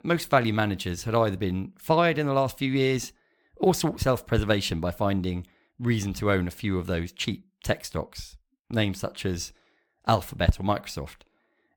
most value managers had either been fired in the last few years or sought self preservation by finding. Reason to own a few of those cheap tech stocks, names such as Alphabet or Microsoft.